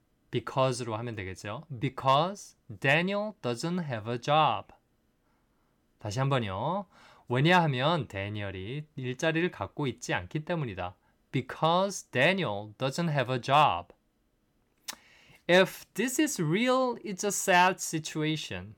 Because로 하면 되겠죠. Because Daniel doesn't have a job. 다시 한 번요. 왜냐하면, Daniel이 일자리를 갖고 있지 않기 때문이다. Because Daniel doesn't have a job. If this is real, it's a sad situation.